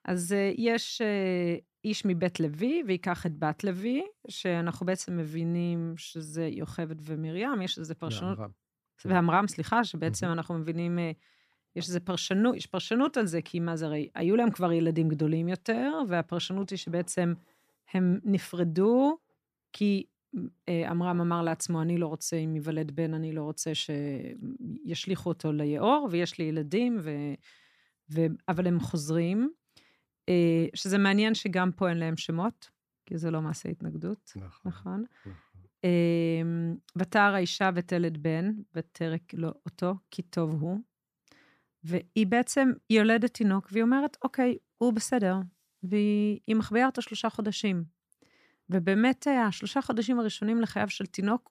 אז יש אה, איש מבית לוי, וייקח את בת לוי, שאנחנו בעצם מבינים שזה יוכבד ומרים, יש איזה פרשנות... Yeah, ואמרם. Yeah. סליחה, שבעצם okay. אנחנו מבינים, אה, יש איזה פרשנות, יש פרשנות על זה, כי מה זה, הרי היו להם כבר ילדים גדולים יותר, והפרשנות היא שבעצם הם נפרדו, כי... Uh, אמרם אמר לעצמו, אני לא רוצה, אם ייוולד בן, אני לא רוצה שישליכו אותו ליאור, ויש לי ילדים, ו... ו... אבל הם חוזרים, uh, שזה מעניין שגם פה אין להם שמות, כי זה לא מעשה התנגדות, נכון? Uh, ותער האישה ותלד בן, ותרק לו לא אותו, כי טוב הוא. והיא בעצם, היא יולדת תינוק, והיא אומרת, אוקיי, הוא בסדר. והיא מחביאה אותו שלושה חודשים. ובאמת, השלושה חודשים הראשונים לחייו של תינוק,